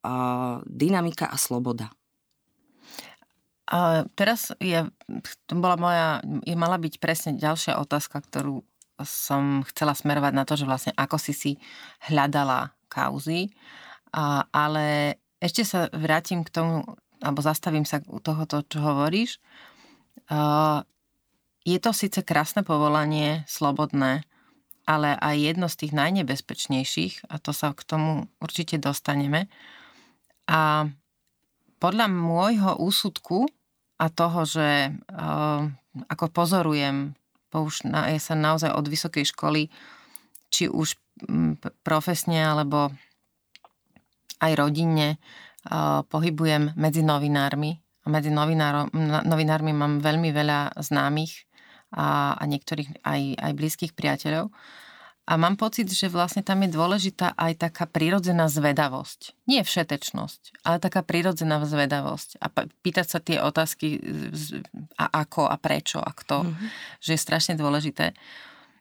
dynamika a sloboda. A teraz je, to bola moja, je mala byť presne ďalšia otázka, ktorú som chcela smerovať na to, že vlastne ako si si hľadala kauzy. A, ale ešte sa vrátim k tomu, alebo zastavím sa u tohoto, čo hovoríš. A, je to síce krásne povolanie, slobodné, ale aj jedno z tých najnebezpečnejších a to sa k tomu určite dostaneme. A podľa môjho úsudku, a toho, že uh, ako pozorujem, po už na, ja sa naozaj od vysokej školy, či už p- profesne alebo aj rodinne, uh, pohybujem medzi novinármi. A medzi novináro- novinármi mám veľmi veľa známych a, a niektorých aj, aj blízkych priateľov. A mám pocit, že vlastne tam je dôležitá aj taká prírodzená zvedavosť. Nie všetečnosť, ale taká prírodzená zvedavosť. A pýtať sa tie otázky, a ako a prečo a kto, mm-hmm. že je strašne dôležité.